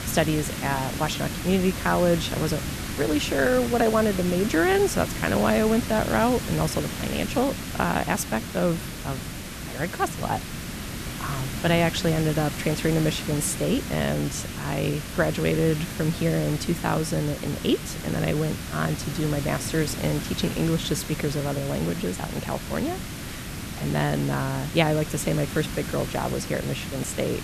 studies at Washtenaw Community College. I wasn't really sure what I wanted to major in. So that's kind of why I went that route. And also the financial uh, aspect of, of Higher ed costs a lot. Um, but I actually ended up transferring to Michigan State and I graduated from here in 2008. And then I went on to do my master's in teaching English to speakers of other languages out in California. And then, uh, yeah, I like to say my first big girl job was here at Michigan